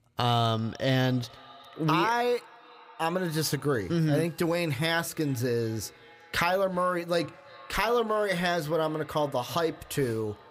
Um, and we, I, I'm going to disagree. Mm-hmm. I think Dwayne Haskins is Kyler Murray. Like Kyler Murray has what I'm going to call the hype. To